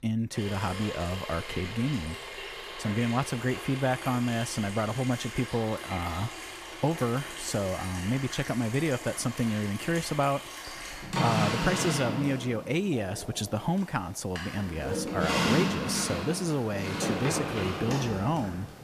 into the hobby of arcade gaming. So I'm getting lots of great feedback on this, and I brought a whole bunch of people uh, over. So um, maybe check out my video if that's something you're even curious about. Uh, the prices of neo geo aes which is the home console of the mvs are outrageous so this is a way to basically build your own